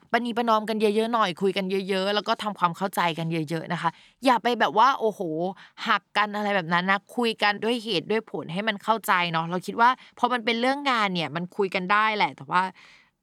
ประนีประนอมกันเยอะๆหน่อยคุยกันเยอะๆแล้วก็ทําความเข้าใจกันเยอะๆนะคะอย่าไปแบบว่าโอ้โหหักกันอะไรแบบนั้นนะคุยกันด้วยเหตุด้วยผลให้มันเข้าใจเนาะเราคิดว่าพอมันเป็นเรื่องงานมันคุยกันได้แหละแต่ว่า